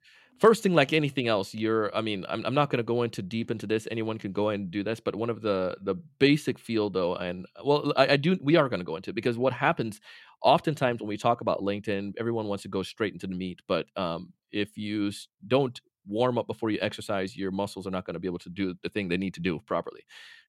First thing, like anything else, you're. I mean, I'm, I'm not going to go into deep into this. Anyone can go and do this, but one of the the basic feel though, and well, I, I do. We are going to go into it because what happens, oftentimes when we talk about LinkedIn, everyone wants to go straight into the meat. But um, if you don't warm up before you exercise, your muscles are not going to be able to do the thing they need to do properly.